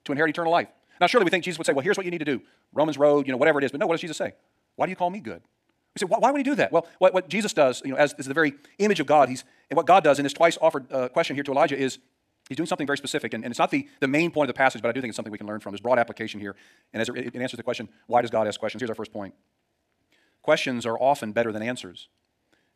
to inherit eternal life? Now, surely we think Jesus would say, Well, here's what you need to do. Romans Road, you know, whatever it is. But no, what does Jesus say? Why do you call me good? We say, Why, why would he do that? Well, what, what Jesus does, you know, as this is the very image of God, he's, and what God does in this twice offered uh, question here to Elijah is he's doing something very specific. And, and it's not the, the main point of the passage, but I do think it's something we can learn from. There's broad application here. And as it, it, it answers the question. Why does God ask questions? Here's our first point. Questions are often better than answers